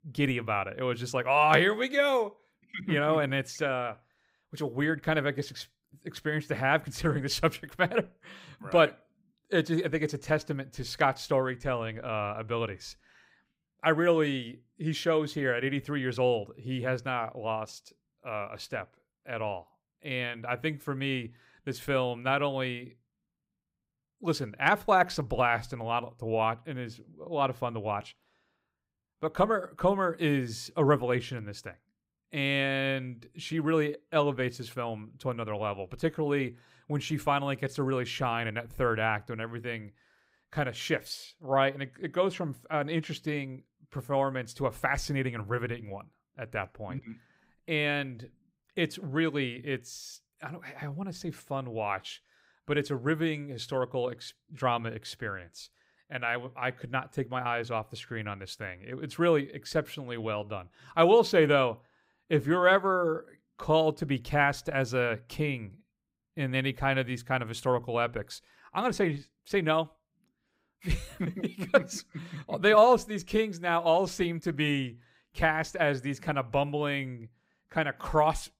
giddy about it. It was just like, oh, here we go, you know. And it's uh which a weird kind of I guess. Ex- experience to have considering the subject matter right. but it's, i think it's a testament to scott's storytelling uh abilities i really he shows here at 83 years old he has not lost uh, a step at all and i think for me this film not only listen affleck's a blast and a lot to watch and is a lot of fun to watch but comer comer is a revelation in this thing and she really elevates this film to another level, particularly when she finally gets to really shine in that third act when everything kind of shifts, right? And it, it goes from an interesting performance to a fascinating and riveting one at that point. Mm-hmm. And it's really, it's, I don't, I want to say fun watch, but it's a riveting historical ex- drama experience. And I, I could not take my eyes off the screen on this thing. It, it's really exceptionally well done. I will say though, if you're ever called to be cast as a king in any kind of these kind of historical epics, I'm gonna say say no because they all these kings now all seem to be cast as these kind of bumbling, kind of cross,